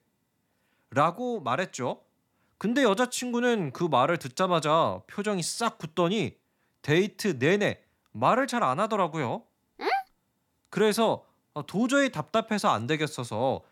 라고 말했죠 근데 여자 친구는 그 말을 듣자마자 표정이 싹 굳더니 데이트 내내 말을 잘안 하더라고요. 응? 그래서 도저히 답답해서 안 되겠어서